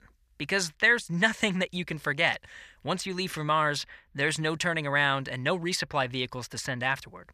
Because there's nothing that you can forget. Once you leave for Mars, there's no turning around and no resupply vehicles to send afterward.